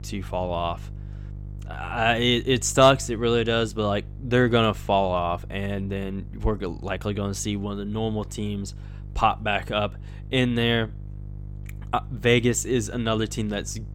to fall off. I, it, it sucks, it really does, but like they're going to fall off. And then we're likely going to see one of the normal teams pop back up in there. Vegas is another team that's